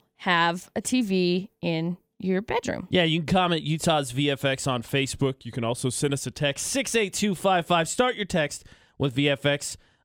have a TV in your bedroom. Yeah, you can comment Utah's VFX on Facebook. You can also send us a text 68255 start your text with VFX